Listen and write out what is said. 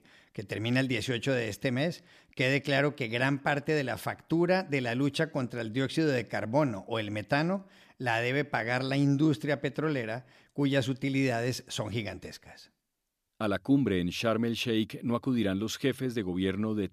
que termina el 18 de este mes, quede claro que gran parte de la factura de la lucha contra el dióxido de carbono o el metano la debe pagar la industria petrolera cuyas utilidades son gigantescas. A la cumbre en Sharm el Sheikh no acudirán los jefes de gobierno de